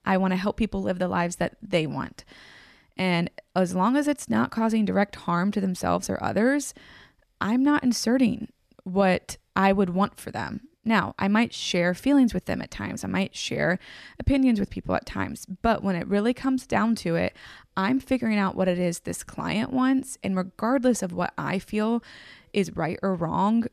I want to help people live the lives that they want. And as long as it's not causing direct harm to themselves or others, I'm not inserting what I would want for them. Now, I might share feelings with them at times. I might share opinions with people at times. But when it really comes down to it, I'm figuring out what it is this client wants. And regardless of what I feel is right or wrong